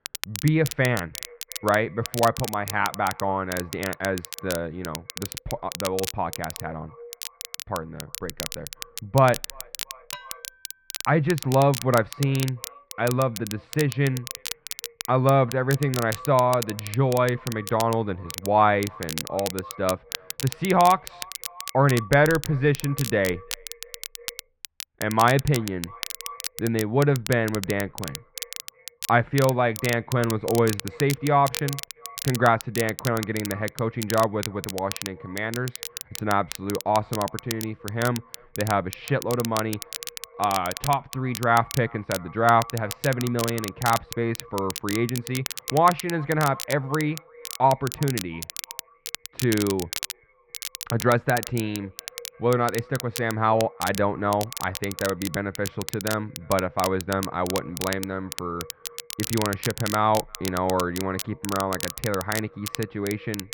be a fan, right? Before I put my hat back on as the as the you know this the old podcast hat on. Pardon the breakup there, but I just love what I've seen. I love the decision. I loved everything that I saw, the joy from McDonald and his wife, and all this stuff. The Seahawks are in a better position today, in my opinion, than they would have been with Dan Quinn. I feel like Dan Quinn was always the safety option. Congrats to Dan Quinn on getting the head coaching job with, with the Washington Commanders. It's an absolute awesome opportunity for him. They have a shitload of money. Uh, top three draft pick inside the draft. They have 70 million in cap space for free agency. Washington's gonna have every opportunity to address that team. Whether or not they stick with Sam Howell, I don't know. I think that would be beneficial to them. But if I was them, I wouldn't blame them for if you want to ship him out, you know, or you want to keep him around like a Taylor Heineke situation,